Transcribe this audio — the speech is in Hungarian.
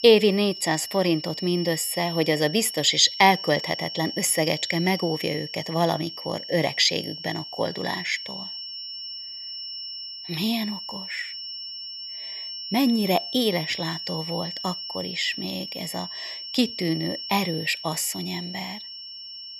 Évi 400 forintot mindössze, hogy az a biztos és elkölthetetlen összegecske megóvja őket valamikor öregségükben a koldulástól. Milyen okos? mennyire éles látó volt akkor is még ez a kitűnő, erős asszonyember.